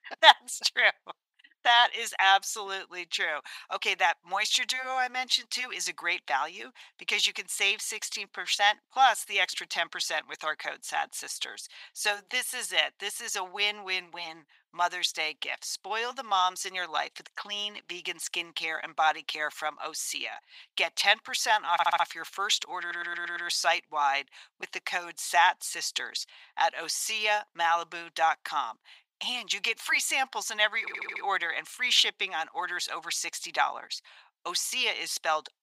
That's, that's true. That is absolutely true. Okay, that moisture duo I mentioned too is a great value because you can save sixteen percent plus the extra ten percent with our code Sad Sisters. So this is it. This is a win-win-win Mother's Day gift. Spoil the moms in your life with clean vegan skincare and body care from Osea. Get ten percent off your first order site wide with the code SAT Sisters at OseaMalibu.com. And you get free samples in every order and free shipping on orders over $60. OSEA is spelled